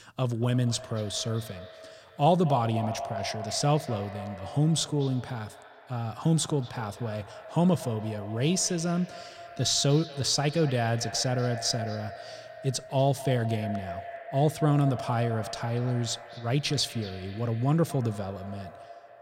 of women's pro surfing. All the body image pressure, the self loathing, the homeschooling path, uh, homeschooled pathway, homophobia, racism, the, so- the psycho dads, et cetera, et cetera. It's all fair game now. All thrown on the pyre of Tyler's righteous fury. What a wonderful development.